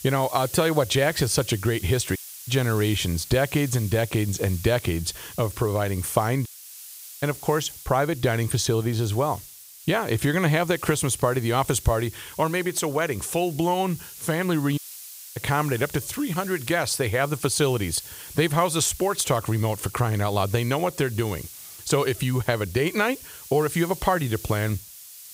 You know, I'll tell you what, Jack's has such a great history. generations, decades and decades and decades of providing fine dining and, of course, private dining facilities as well. Yeah, if you're going to have that Christmas party, the office party, or maybe it's a wedding, full blown family reunion, accommodate up to 300 guests. They have the facilities. They've housed a sports talk remote for crying out loud. They know what they're doing. So if you have a date night or if you have a party to plan,